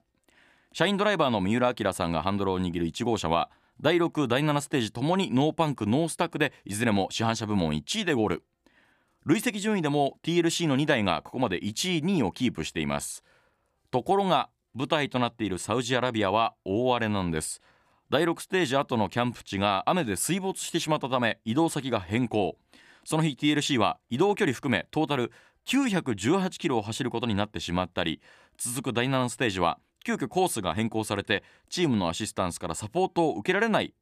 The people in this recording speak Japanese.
社員ドライバーの三浦明さんがハンドルを握る1号車は第6第7ステージともにノーパンクノースタックでいずれも市販車部門1位でゴール累積順位でも TLC の2台がここまで1位2位をキープしていますところが舞台となっているサウジアラビアは大荒れなんです第6ステージ後のキャンプ地が雨で水没してしまったため移動先が変更その日 TLC は移動距離含めトータル918キロを走ることになってしまったり続く第7ステージは急遽コースが変更されてチームのアシスタンスからサポートを受けられない